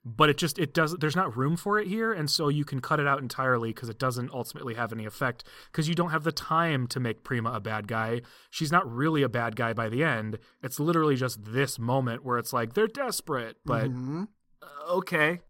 But it just it doesn't. There's not room for it here, and so you can cut it out entirely because it doesn't ultimately have any effect. Because you don't have the time to make Prima a bad guy. She's not really a bad guy by the end. It's literally just this moment where it's like they're desperate, but mm-hmm. okay,